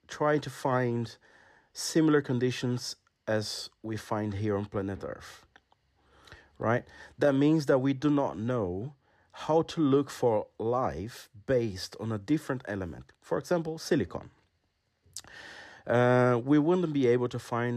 try to find similar conditions as we find here on planet earth right that means that we do not know how to look for life based on a different element for example silicon uh, we wouldn't be able to